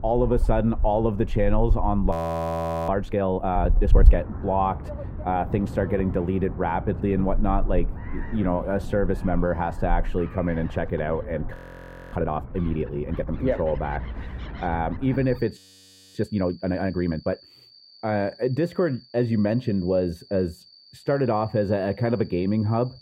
all of a sudden all of the channels on large scale uh, discords get blocked uh, things start getting deleted rapidly and whatnot like you know a service member has to actually come in and check it out and cut it off immediately and get them control yep. back um even if it's just you know an, an agreement but uh, discord as you mentioned was as started off as a, a kind of a gaming hub.